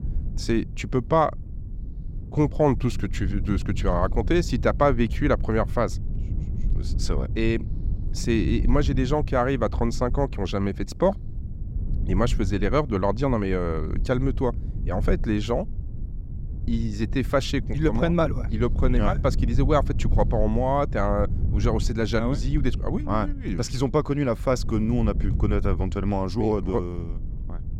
c'est, tu peux pas comprendre tout ce, que tu, tout ce que tu as raconté si t'as pas vécu la première phase C'est vrai. Et, c'est, et moi j'ai des gens qui arrivent à 35 ans qui ont jamais fait de sport et moi je faisais l'erreur de leur dire non mais euh, calme-toi et en fait les gens ils étaient fâchés. Ils le, prennent mal, ouais. Ils le prenaient mal. Ils le prenaient mal parce qu'ils disaient Ouais, en fait, tu crois pas en moi t'es un... Ou genre, c'est de la jalousie ouais. ou des... ah oui, ouais. oui, oui, oui, oui. Parce qu'ils n'ont pas connu la face que nous, on a pu connaître éventuellement un jour. De... Re... Ouais. Tu ouais.